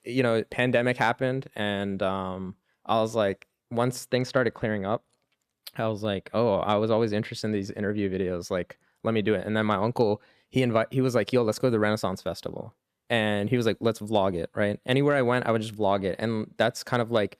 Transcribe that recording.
you know pandemic happened and um, I was like once things started clearing up I was like oh I was always interested in these interview videos like let me do it and then my uncle he invite he was like yo let's go to the Renaissance Festival and he was like let's vlog it right anywhere i went i would just vlog it and that's kind of like